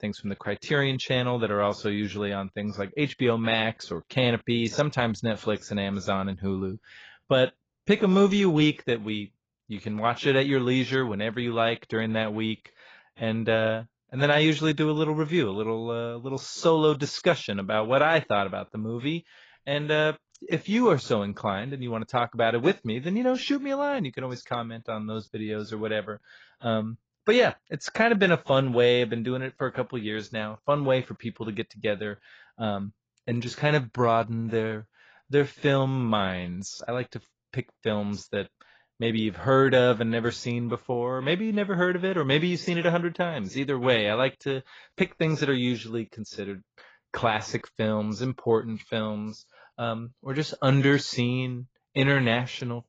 things from the Criterion Channel that are also usually on things like HBO Max or Canopy, sometimes Netflix and Amazon and Hulu. But pick a movie a week that we you can watch it at your leisure whenever you like during that week, and uh, and then I usually do a little review, a little uh, little solo discussion about what I thought about the movie, and. uh if you are so inclined and you want to talk about it with me then you know shoot me a line you can always comment on those videos or whatever um, but yeah it's kind of been a fun way i've been doing it for a couple of years now a fun way for people to get together um, and just kind of broaden their, their film minds i like to pick films that maybe you've heard of and never seen before maybe you never heard of it or maybe you've seen it a hundred times either way i like to pick things that are usually considered Classic films, important films, um, or just underseen international